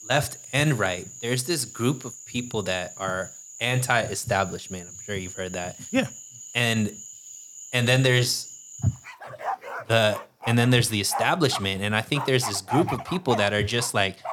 left and right there's this group of people that are anti establishment i'm sure you've heard that yeah and and then there's the and then there's the establishment and i think there's this group of people that are just like